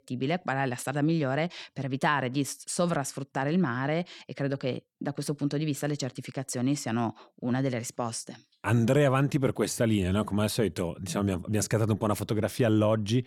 qual è la strada migliore per evitare di sovrasfruttare il mare e credo che da questo punto di vista le certificazioni siano una delle risposte. Andrei avanti per questa linea, no? come al solito mi diciamo, ha scattato un po' una fotografia all'oggi,